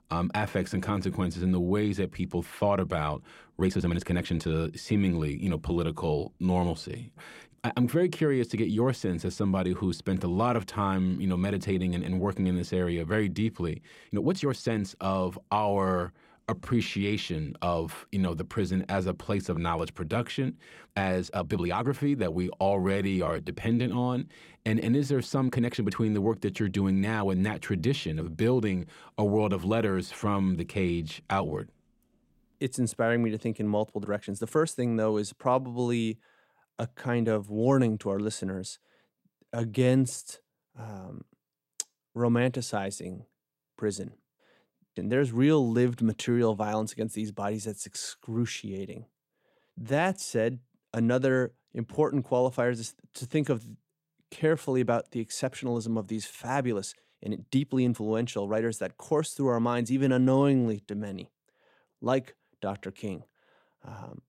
effects um, and consequences, in the ways that people thought about racism and its connection to seemingly, you know, political normalcy. I, I'm very curious to get your sense as somebody who spent a lot of time, you know, meditating and, and working in this area very deeply. You know, what's your sense of our? appreciation of you know the prison as a place of knowledge production as a bibliography that we already are dependent on and and is there some connection between the work that you're doing now and that tradition of building a world of letters from the cage outward it's inspiring me to think in multiple directions the first thing though is probably a kind of warning to our listeners against um, romanticizing prison there's real lived material violence against these bodies that's excruciating. that said, another important qualifier is to think of carefully about the exceptionalism of these fabulous and deeply influential writers that course through our minds even unknowingly to many, like dr. king, um,